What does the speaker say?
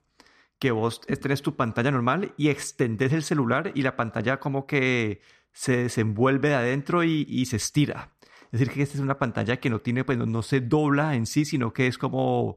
Que vos tenés este es tu pantalla normal y extendes el celular y la pantalla como que se desenvuelve de adentro y, y se estira. Es decir, que esta es una pantalla que no tiene pues, no, no se dobla en sí, sino que es como